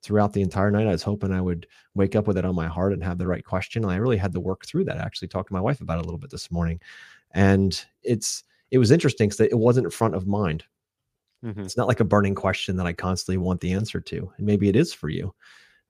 throughout the entire night. I was hoping I would wake up with it on my heart and have the right question. And I really had to work through that. I actually talked to my wife about it a little bit this morning. And it's it was interesting because it wasn't front of mind. Mm-hmm. It's not like a burning question that I constantly want the answer to. And maybe it is for you.